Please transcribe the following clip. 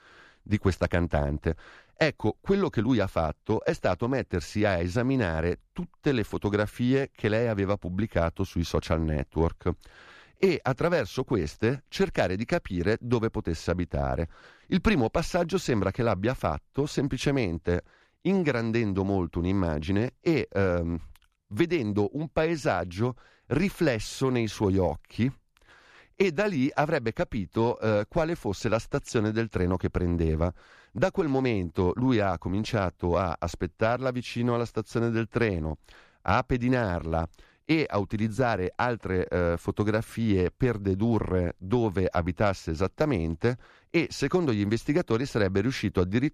di questa cantante. Ecco, quello che lui ha fatto è stato mettersi a esaminare tutte le fotografie che lei aveva pubblicato sui social network e attraverso queste cercare di capire dove potesse abitare. Il primo passaggio sembra che l'abbia fatto semplicemente Ingrandendo molto un'immagine e ehm, vedendo un paesaggio riflesso nei suoi occhi, e da lì avrebbe capito eh, quale fosse la stazione del treno che prendeva. Da quel momento, lui ha cominciato a aspettarla vicino alla stazione del treno, a pedinarla e a utilizzare altre eh, fotografie per dedurre dove abitasse esattamente e secondo gli investigatori sarebbe riuscito